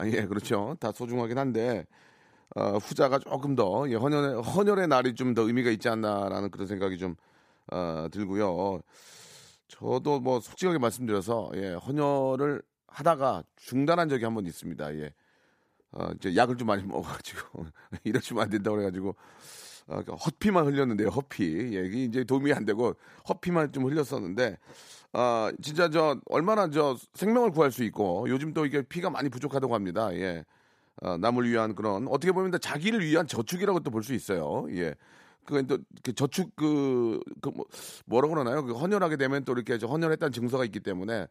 예, 그렇죠. 다 소중하긴 한데, 아, 후자가 조금 더, 예, 헌혈의, 헌혈의 날이 좀더 의미가 있지 않나라는 그런 생각이 좀, 어, 아, 들고요. 저도 뭐 솔직하게 말씀드려서 예 헌혈을 하다가 중단한 적이 한번 있습니다 예 어~ 이제 약을 좀 많이 먹어가지고 이러시면 안 된다고 그래가지고 아~ 그러니까 허피만 흘렸는데요 허피 이게 예, 이제 도움이 안 되고 허피만 좀 흘렸었는데 아~ 진짜 저~ 얼마나 저~ 생명을 구할 수 있고 요즘 또 이게 피가 많이 부족하다고 합니다 예 어, 남을 위한 그런 어떻게 보면 자기를 위한 저축이라고 도볼수 있어요 예. 그~ 저축 그~, 그 뭐라고 그러나요 그~ 헌혈하게 되면 또 이렇게 헌혈했다는 증서가 있기 때문에